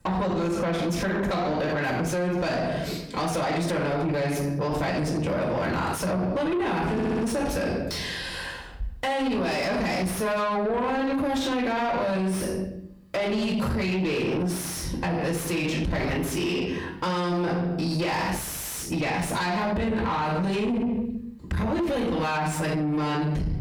all of those questions for a couple different episodes, but also I just don't know if you guys will find this enjoyable or not. So, let me know after this episode. Anyway, okay. So, one question I got was any cravings at this stage in pregnancy? Um, yes. Yes, I have been oddly probably for like the last like month,